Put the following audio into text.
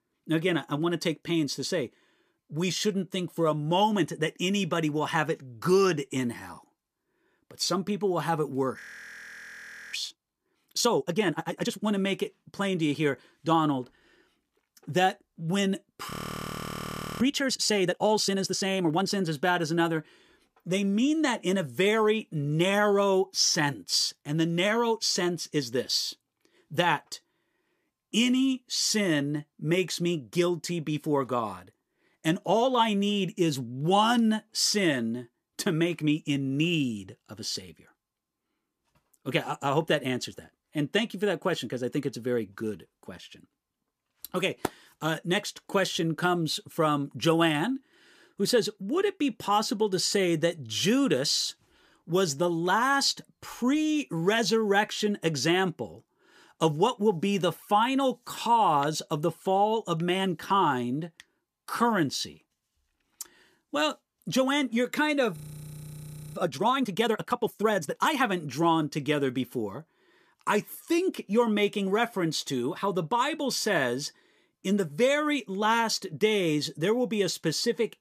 Now, again, I want to take pains to say we shouldn't think for a moment that anybody will have it good in hell, but some people will have it worse. So again, I, I just want to make it plain to you here, Donald, that when preachers say that all sin is the same or one sin is as bad as another, they mean that in a very narrow sense. And the narrow sense is this: that any sin makes me guilty before God. And all I need is one sin to make me in need of a savior. Okay, I hope that answers that. And thank you for that question because I think it's a very good question. Okay, uh, next question comes from Joanne, who says Would it be possible to say that Judas was the last pre resurrection example of what will be the final cause of the fall of mankind currency? Well, Joanne, you're kind of uh, drawing together a couple threads that I haven't drawn together before. I think you're making reference to how the Bible says in the very last days there will be a specific